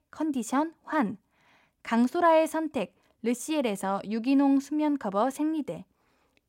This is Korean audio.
컨디션 환 강소라의 선택 르시엘에서 유기농 수면 커버 생리대